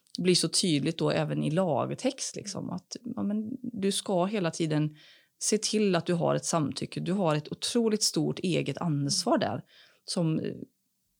blir så tydligt då, även i lagtext. Liksom, att ja, men, Du ska hela tiden se till att du har ett samtycke. Du har ett otroligt stort eget ansvar där som